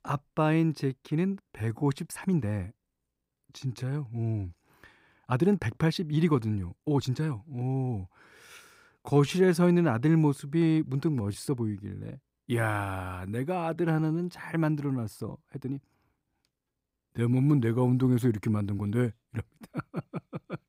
아빠인 제키는 153인데 진짜요? 음. 아들은 181이거든요. 오, 진짜요? 오. 거실에 서 있는 아들 모습이 문득 멋있어 보이길래, 이야, 내가 아들 하나는 잘 만들어 놨어. 했더니, 내 몸은 내가 운동해서 이렇게 만든 건데. 이럽니다